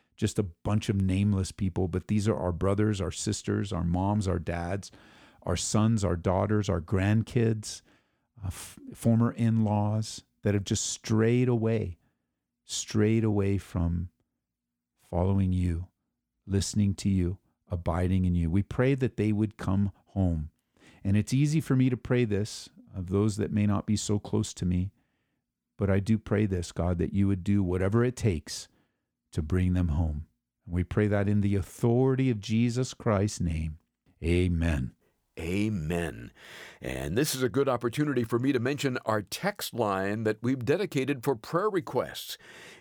just a bunch of nameless people, but these are our brothers, our sisters, our moms, our dads, our sons, our daughters, our grandkids, uh, f- former in laws that have just strayed away, strayed away from following you, listening to you abiding in you. We pray that they would come home. And it's easy for me to pray this of those that may not be so close to me, but I do pray this, God, that you would do whatever it takes to bring them home. And we pray that in the authority of Jesus Christ's name. Amen. Amen. And this is a good opportunity for me to mention our text line that we've dedicated for prayer requests.